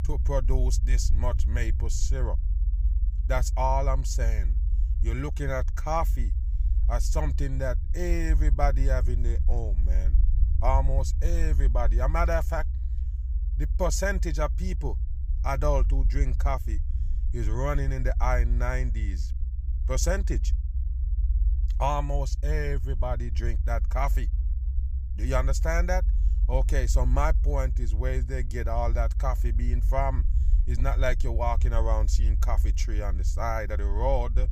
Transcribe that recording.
to produce this much maple syrup. That's all I'm saying. You're looking at coffee as something that everybody have in their own, man. Almost everybody. As a matter of fact, the percentage of people, adults who drink coffee, is running in the high 90s percentage. Almost everybody drink that coffee. Do you understand that? Okay, so my point is where is they get all that coffee bean from. It's not like you're walking around seeing coffee tree on the side of the road.